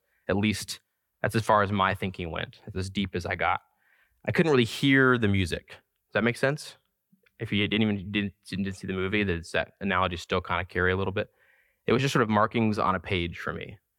at least that's as far as my thinking went, as deep as I got. I couldn't really hear the music. Does that make sense? If you didn't even didn't, didn't see the movie that that analogy still kind of carry a little bit. It was just sort of markings on a page for me.